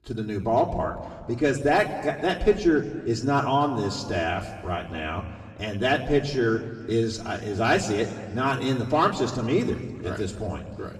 to the new ballpark because that that pitcher is not on this staff right now, and that pitcher is, as I see it, not in the farm system either right. at this point.